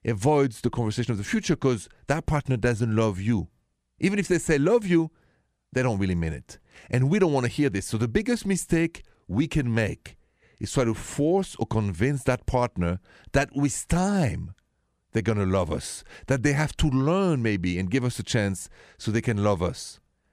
avoids the conversation of the future because that partner doesn't love you. Even if they say love you, they don't really mean it. And we don't wanna hear this. So the biggest mistake we can make is try to force or convince that partner that with time, they're gonna love us. That they have to learn maybe and give us a chance so they can love us.